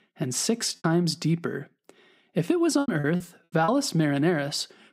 and six times deeper. If it was on Earth, Valles Marineris